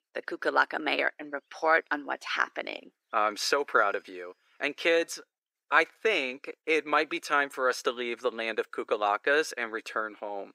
the kukulaka mayor and report on what's happening i'm so proud of you and kids i think it might be time for us to leave the land of kukulakas and return home